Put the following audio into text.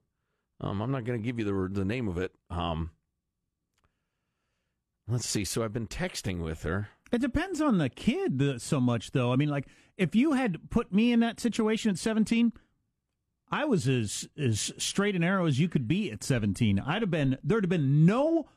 um, i'm not going to give you the the name of it um, let's see so i've been texting with her it depends on the kid so much though i mean like if you had put me in that situation at 17 i was as, as straight and arrow as you could be at 17 i'd have been there'd have been no